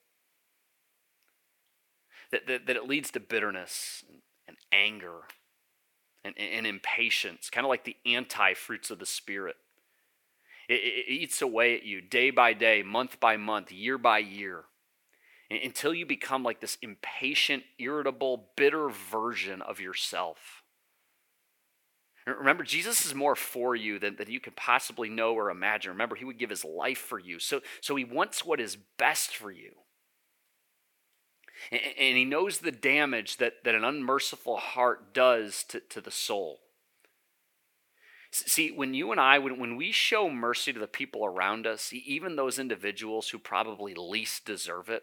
That, that, that it leads to bitterness and, and anger and, and impatience, kind of like the anti fruits of the spirit. It, it eats away at you day by day, month by month, year by year, until you become like this impatient, irritable, bitter version of yourself. Remember, Jesus is more for you than, than you could possibly know or imagine. Remember, he would give his life for you. So, so he wants what is best for you. And he knows the damage that, that an unmerciful heart does to, to the soul. See, when you and I, when we show mercy to the people around us, even those individuals who probably least deserve